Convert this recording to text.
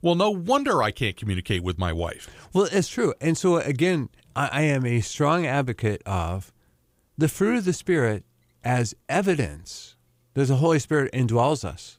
well, no wonder I can't communicate with my wife well, it's true, and so again, I, I am a strong advocate of the fruit of the spirit as evidence there's a holy spirit indwells us